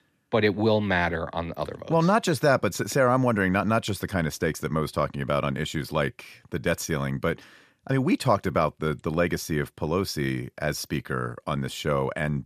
but it will matter on the other votes. Well, not just that, but Sarah, I'm wondering not not just the kind of stakes that Mo's talking about on issues like the debt ceiling, but I mean, we talked about the, the legacy of Pelosi as Speaker on this show and